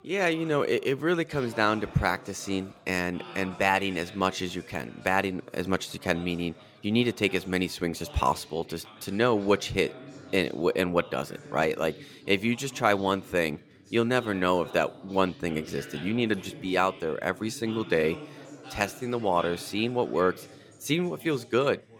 Yeah, you know it, it really comes down to practicing and and batting as much as you can, batting as much as you can, meaning you need to take as many swings as possible to to know which hit and what doesn't right like if you just try one thing you'll never know if that one thing existed you need to just be out there every single day testing the water seeing what works seeing what feels good